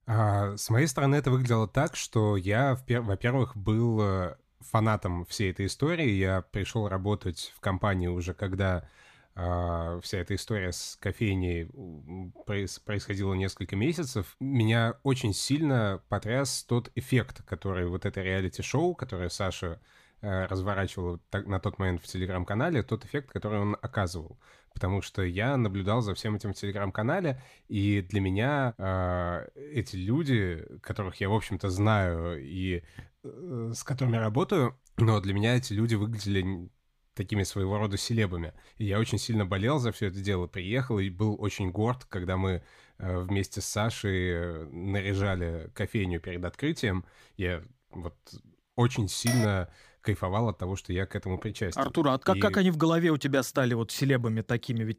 С моей стороны это выглядело так, что я во-первых был фанатом всей этой истории. Я пришел работать в компании уже, когда вся эта история с кофейней происходила несколько месяцев. Меня очень сильно потряс тот эффект, который вот это реалити-шоу, которое Саша разворачивал так, на тот момент в Телеграм-канале тот эффект, который он оказывал. Потому что я наблюдал за всем этим в Телеграм-канале, и для меня э, эти люди, которых я, в общем-то, знаю и э, с которыми работаю, но для меня эти люди выглядели такими своего рода селебами. И я очень сильно болел за все это дело, приехал и был очень горд, когда мы э, вместе с Сашей наряжали кофейню перед открытием. Я вот очень сильно кайфовал от того, что я к этому причастен. Артур, а и... как как они в голове у тебя стали вот селебами такими,